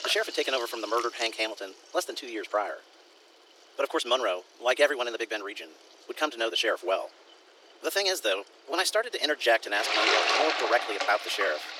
The sheriff had taken over from the murdered Hank Hamilton less than two years prior. But of course, Monroe, like everyone in the Big Bend region, would come to know the sheriff well. The thing is, though, when I started to interject and ask Munro more directly about the sheriff,